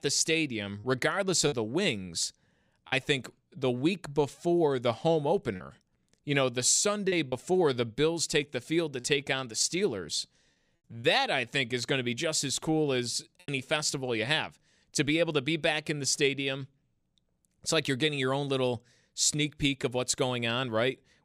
the stadium, regardless of the wings, I think the week before the home opener, you know, the Sunday before the Bills take the field to take on the Steelers, that I think is going to be just as cool as any festival you have. To be able to be back in the stadium, it's like you're getting your own little sneak peek of what's going on, right?